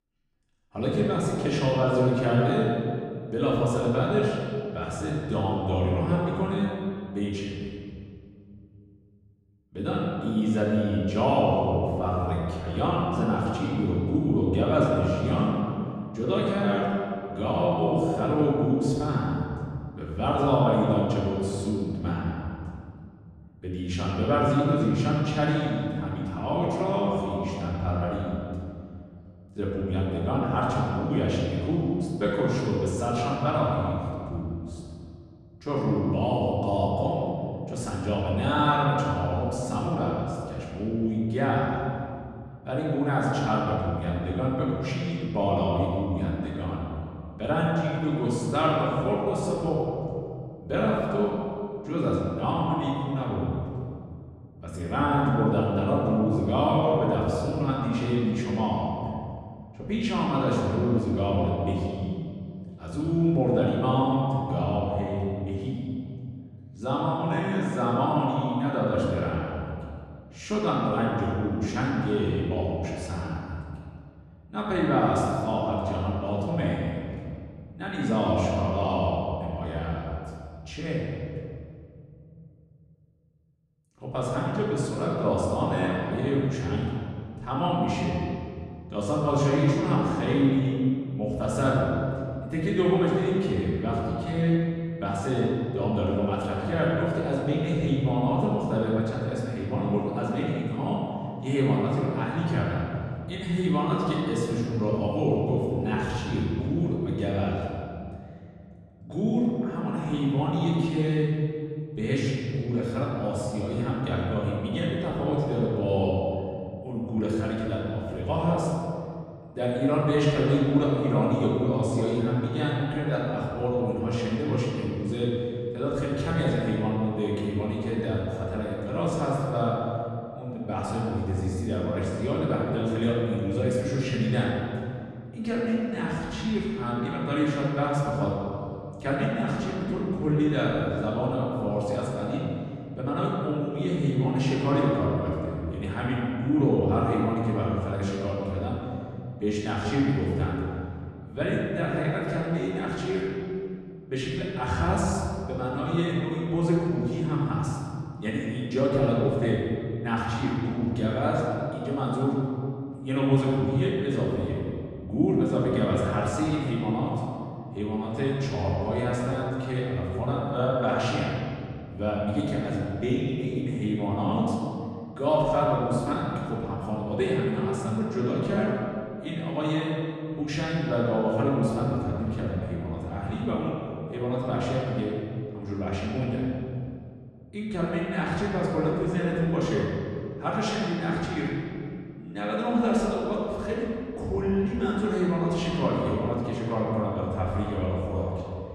حالا که بحث کشاورزی رو کرده بلافاصله بعدش بحث دامداری رو هم میکنه به این شکل بدان ایزدی جاه و فر کیان زنخچیر و گور و گوز نژیان جدا کرد گاو و خر و گوسپند به ورز آوریدان چه بود سودمند به دیشان بورزید و زیشان چرید همی تاج را خیشتن پرورید ز پویندگان هرچه مویش نکوست بکشت و به سرشان براهیخت پوست چو روباه و قاقم چو سنجاب نرم چهارم سمور است کش موی گرم بر این گونه از چرم پویندگان بپوشید بالای گویندگان برنجید و گسترد و خورد و سپرد برفت و جز از نام نیکو نبرد وسی رنج در آن روزگار به دفسون و بی بیشمار چو پیش آمدش روزگار بهی از او مردری ماند گاه مهی زمانه زمانی ندادش درنگ شدن رنج هوشنگ با هوش و سنگ نه خواهد جهان با تو مهر نه نماید چه خب پس همینجا به صورت داستان آقای هوشنگ تمام میشه داستان پادشاهی ایشون هم خیلی مختصر بود این تکیه دومش دیدیم که وقتی که بحث دامداری رو مطرح کرد گفت که از بین حیوانات مختلف و چند تا اسم حیوان آورد از بین اینها یه حیواناتی رو اهلی کردن این حیواناتی که اسمشون رو آورد گفت نخچیر، گور و گوزن گور همان حیوانیه که بهش گورخر آسیایی هم گهگاهی میگن تفاوتی داره با اون گور خری که در آفریقا هست در ایران بهش کلمه گور ایرانی یا گور آسیایی هم میگن ممکنه در اخبار و اینها شنیده باشید امروزه تعداد خیلی کمی از این حیوان مونده حیوانی که در خطر انقراض هست و اون بحث های محیط زیستی دربارش زیاده به همین دلیل خیلی این روزا اسمش رو شنیدن این کلمه نخچیر هم یه مقداری شاید بحث بخواد کلمه نخچیر به طور کلی در زبان فارسی از قدیم به معنای عمومی حیوان شکاری به کار میرفته یعنی همین گور و هر حیوانی که به خرای شکار میکردن بهش نخچیر میگفتند ولی در حقیقت کلمه نخچیر به شکل اخص به معنای نوعی بز کوهی هم هست یعنی اینجا که الان گفته نخچیر گور گوزن اینجا منظور یه نوع بز کوهی به اضافه گور به اضافه گوز هر سه این حیوانات حیوانات پایی هستند که علف و وحشی هن. و میگه که از بین این حیوانات گاوخر و گوسفند که خب هم خانواده همینا هستن رو جدا کرد این آقای هوشنگ و گاو و گوسفند رو تبدیل کردن به حیوانات اهلی و اون حیوانات وحشی هم دیگه همونجور وحشی موندن این کلمه نخچیر پس کلا توی ذهنتون باشه هر جا شنیدیم نخچیر 99 درصد اوقات خیلی کلی منظور حیوانات شکاری حیواناتی که شکار میکنن برای تفریح یا برای